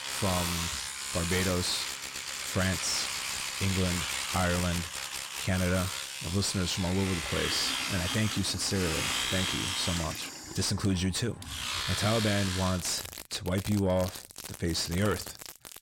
from Barbados, France, England, Ireland, Canada. I have listeners from all over the place. And I thank you sincerely. Thank you so much. But this includes you too. The Taliban wants to wipe you off the face of the earth.